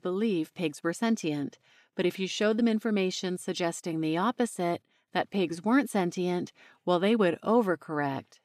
believe pigs were sentient. But if you showed them information suggesting the opposite, that pigs weren't sentient, well, they would overcorrect.